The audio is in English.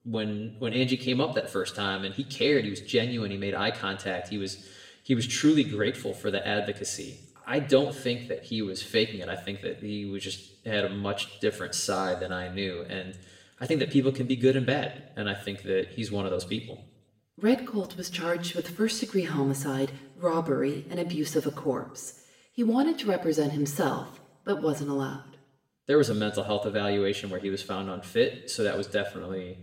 when when Angie came up that first time, and he cared. He was genuine. He made eye contact. He was he was truly grateful for the advocacy. I don't think that he was faking it. I think that he was just had a much different side than I knew, and i think that people can be good and bad and i think that he's one of those people. red colt was charged with first degree homicide robbery and abuse of a corpse he wanted to represent himself but wasn't allowed. there was a mental health evaluation where he was found unfit so that was definitely